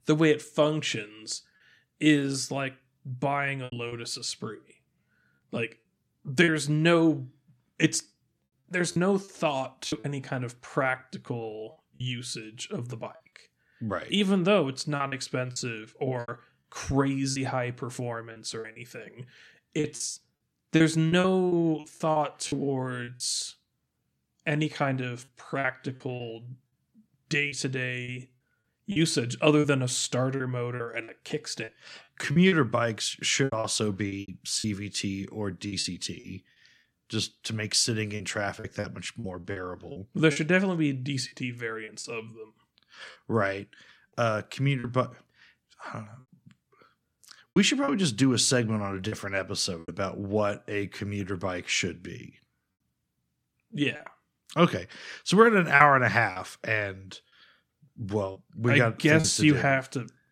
the way it functions is like buying a lotus esprit like there's no it's there's no thought to any kind of practical usage of the bike right even though it's not expensive or crazy high performance or anything it's there's no thought towards any kind of practical day to day usage other than a starter motor and a kickstand. Commuter bikes should also be CVT or DCT just to make sitting in traffic that much more bearable. There should definitely be a DCT variants of them. Right. Uh, commuter bikes. Bu- I don't know. We should probably just do a segment on a different episode about what a commuter bike should be. Yeah. Okay. So we're at an hour and a half, and well, we I got. I guess things to you do. have to